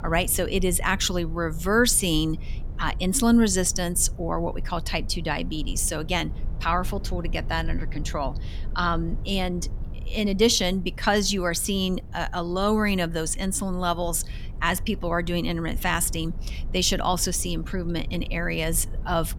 all right so it is actually reversing uh, insulin resistance or what we call type 2 diabetes so again powerful tool to get that under control um, and in addition because you are seeing a, a lowering of those insulin levels as people are doing intermittent fasting they should also see improvement in areas of